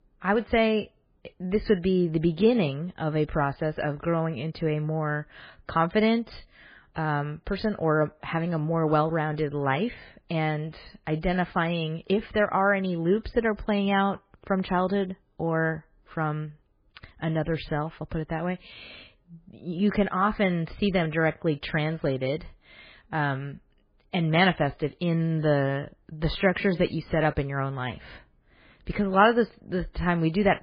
I would say this would be the beginning of a process of growing into a more confident, um, person or having a more well-rounded life, and identifying if there are any loops that are playing out from childhood or from another self—I'll put it that way—you can often see them directly translated um, and manifested in the the structures that you set up in your own life because a lot of the this, this time we do that